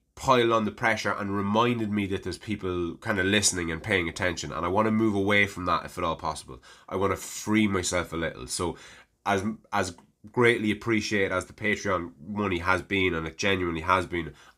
piled on the pressure and reminded me that there's people kind of listening and paying attention. And I want to move away from that if at all possible. I want to free myself a little. So as as greatly appreciate as the Patreon money has been and it genuinely has been,